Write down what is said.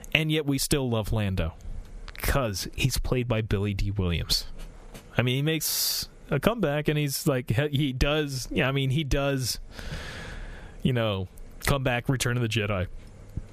And yet, we still love Lando, cause he's played by Billy D. Williams. I mean, he makes a comeback, and he's like, he does. I mean, he does, you know, come back, return to the Jedi,